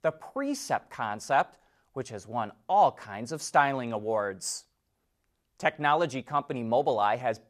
the Precept concept which has won all kinds of styling awards technology company Mobileye has